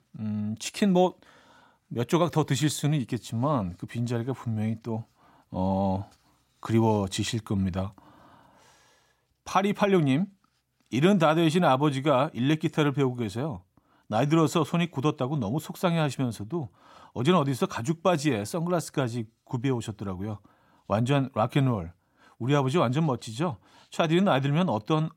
음, 치킨 뭐몇 조각 더 드실 수는 있겠지만 그 빈자리가 분명히 또 어, 그리워지실 겁니다. 8286님 이런 다 되신 아버지가 일렉기타를 배우고 계세요 나이 들어서 손이 굳었다고 너무 속상해 하시면서도 어제는 어디서 가죽바지에 선글라스까지 구비해 오셨더라고요 완전 락앤롤 우리 아버지 완전 멋지죠 샤디는 아이들면 어떤